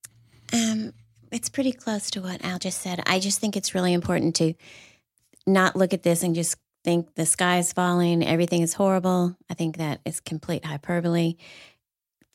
It's pretty close to what Al just said. I just think it's really important to not look at this and just think the sky is falling, everything is horrible. I think that is complete hyperbole.